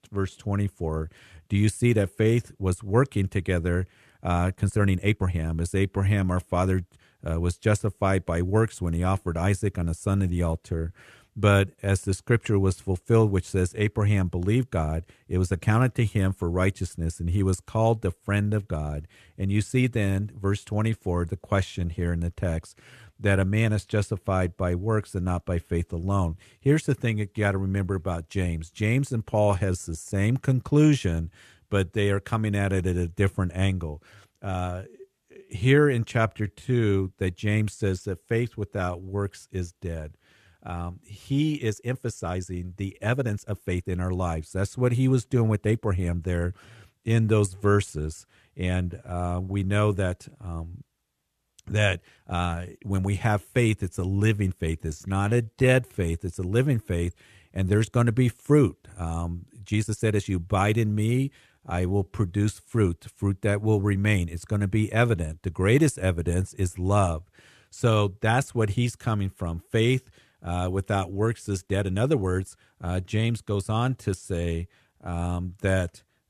verse 24. Do you see that faith was working together? Uh, concerning Abraham, as Abraham our Father uh, was justified by works when he offered Isaac on the son of the altar, but as the scripture was fulfilled, which says Abraham believed God, it was accounted to him for righteousness, and he was called the friend of God and you see then verse twenty four the question here in the text that a man is justified by works and not by faith alone here 's the thing that you got to remember about James, James and Paul has the same conclusion. But they are coming at it at a different angle. Uh, here in chapter two, that James says that faith without works is dead. Um, he is emphasizing the evidence of faith in our lives. That's what he was doing with Abraham there, in those verses. And uh, we know that um, that uh, when we have faith, it's a living faith. It's not a dead faith. It's a living faith. And there's going to be fruit. Um, Jesus said, "As you abide in me, I will produce fruit. Fruit that will remain. It's going to be evident. The greatest evidence is love. So that's what he's coming from. Faith uh, without works is dead. In other words, uh, James goes on to say um, that